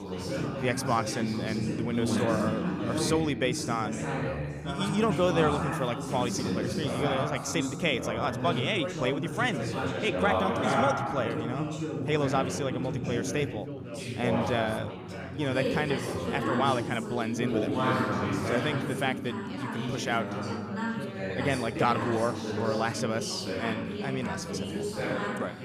the Xbox and and the Windows Store are, are solely based on. You don't go there looking for, like, a quality single-player experience. You go there, it's like State of Decay. It's like, oh, it's buggy. Hey, you can play it with your friends. Hey, Crackdown 3 is multiplayer, you know? Halo is obviously, like, a multiplayer staple. And, uh, you know, that kind of, after a while, that kind of blends in with everything. So I think the fact that you can push out, again, like, God of War or Last of Us. And, I mean, Last of Us has multiplayer, but right.